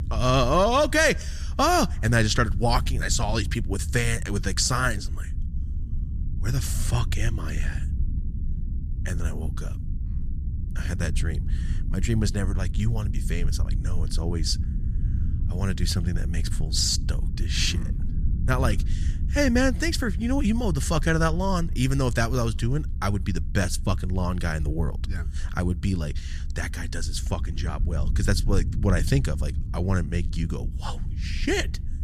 oh, okay. Oh, and then I just started walking. And I saw all these people with fan with like signs. I'm like, where the fuck am I at? And then I woke up. Hmm. I had that dream. My dream was never like, you want to be famous. I'm like, no, it's always I wanna do something that makes fools stoked as shit. Hmm. Not like Hey man thanks for You know what You mowed the fuck Out of that lawn Even though if that Was what I was doing I would be the best Fucking lawn guy In the world Yeah I would be like That guy does his Fucking job well Cause that's like what, what I think of Like I wanna make you Go whoa shit mm-hmm.